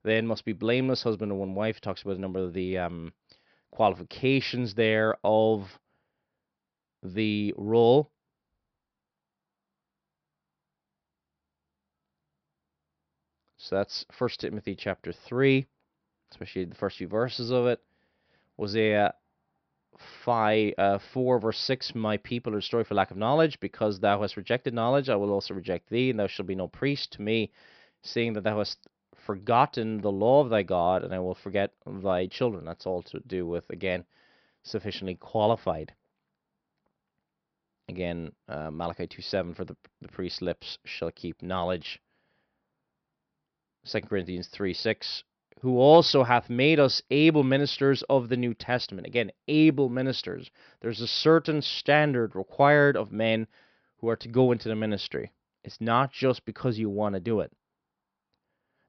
then must be blameless, husband and one wife, talks about a number of the um, qualifications there of the role. So that's First Timothy chapter 3, especially the first few verses of it. Hosea uh, 4, verse 6 My people are destroyed for lack of knowledge, because thou hast rejected knowledge, I will also reject thee, and thou shalt be no priest to me, seeing that thou hast forgotten the law of thy God, and I will forget thy children. That's all to do with, again, sufficiently qualified. Again, uh, Malachi 2 7, for the, the priest's lips shall keep knowledge second Corinthians 3:6 who also hath made us able ministers of the New Testament. again able ministers. there's a certain standard required of men who are to go into the ministry. It's not just because you want to do it.